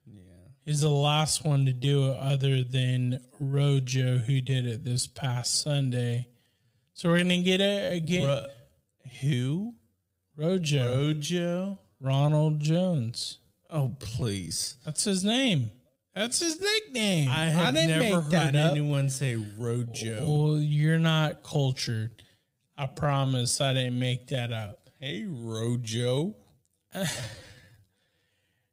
Yeah, he's the last one to do it, other than Rojo who did it this past Sunday. So we're going to get it again. Ro- who? Rojo? Rojo? Ronald Jones? Oh please! That's his name. That's his nickname. I have I didn't never make heard that up. anyone say Rojo. Well, you're not cultured. I promise I didn't make that up. Hey, Rojo.